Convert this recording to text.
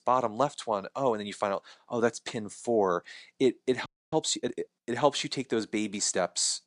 bottom left one. Oh, and then you find out oh that's pin four it it helps you it, it it helps you take those baby steps